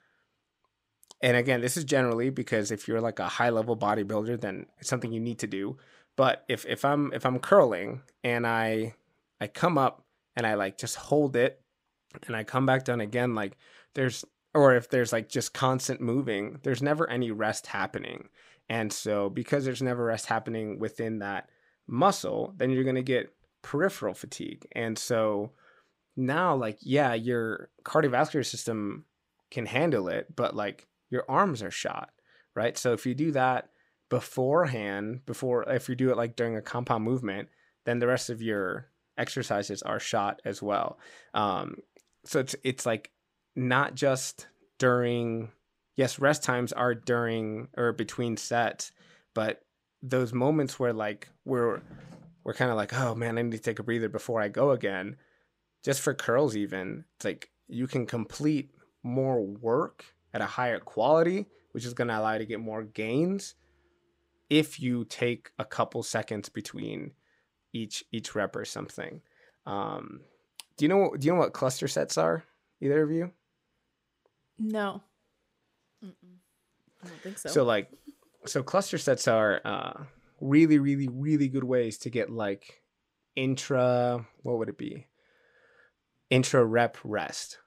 and again this is generally because if you're like a high level bodybuilder then it's something you need to do but if if i'm if i'm curling and i i come up and I like just hold it and I come back down again. Like there's, or if there's like just constant moving, there's never any rest happening. And so, because there's never rest happening within that muscle, then you're going to get peripheral fatigue. And so, now, like, yeah, your cardiovascular system can handle it, but like your arms are shot, right? So, if you do that beforehand, before, if you do it like during a compound movement, then the rest of your, Exercises are shot as well, um, so it's it's like not just during. Yes, rest times are during or between sets, but those moments where like we're we're kind of like oh man, I need to take a breather before I go again. Just for curls, even it's like you can complete more work at a higher quality, which is going to allow you to get more gains if you take a couple seconds between. Each each rep or something. Um, do you know what, Do you know what cluster sets are? Either of you? No, Mm-mm. I don't think so. So, like, so cluster sets are uh, really, really, really good ways to get like intra. What would it be? Intra rep rest.